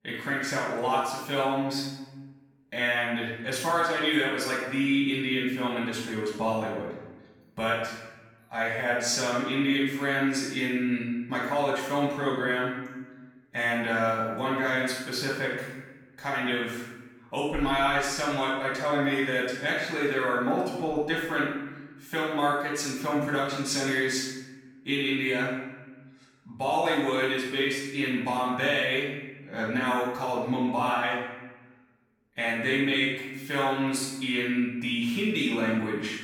it cranks out lots of films, and as far as I knew that was like the Indian film industry was Bollywood. But i had some indian friends in my college film program and uh, one guy in specific kind of opened my eyes somewhat by telling me that actually there are multiple different film markets and film production centers in india bollywood is based in bombay uh, now called mumbai and they make films in the hindi language